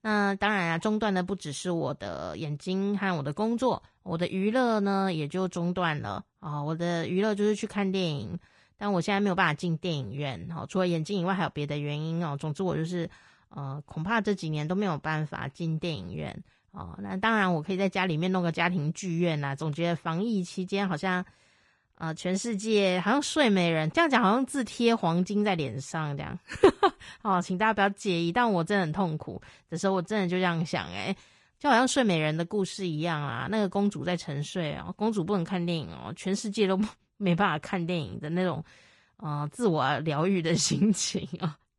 那当然啊，中断的不只是我的眼睛和我的工作，我的娱乐呢也就中断了啊。我的娱乐就是去看电影，但我现在没有办法进电影院。好，除了眼睛以外，还有别的原因哦。总之，我就是呃，恐怕这几年都没有办法进电影院啊。那当然，我可以在家里面弄个家庭剧院呐、啊。总觉得防疫期间好像。啊、呃，全世界好像睡美人，这样讲好像自贴黄金在脸上这样。哦，请大家不要介意，但我真的很痛苦的时候，我真的就这样想、欸，哎，就好像睡美人的故事一样啊，那个公主在沉睡哦，公主不能看电影哦，全世界都不没办法看电影的那种，嗯、呃，自我疗愈的心情啊